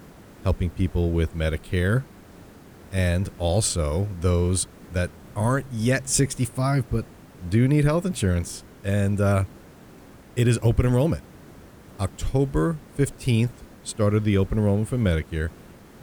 helping people with Medicare and also those that aren't yet sixty five but do need health insurance. And uh it is open enrollment. October 15th started the open enrollment for Medicare